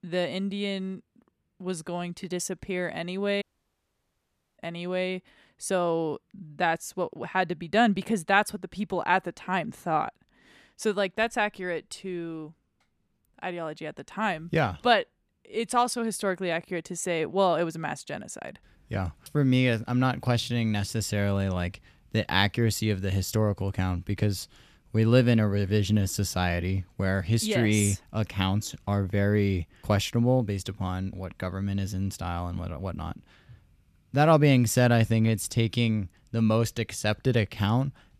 the Indian was going to disappear anyway, anyway. So that's what had to be done because that's what the people at the time thought. So like that's accurate to ideology at the time. Yeah. But it's also historically accurate to say, well, it was a mass genocide. Yeah. For me, I'm not questioning necessarily like the accuracy of the historical account because. We live in a revisionist society where history yes. accounts are very questionable based upon what government is in style and what whatnot. That all being said, I think it's taking the most accepted account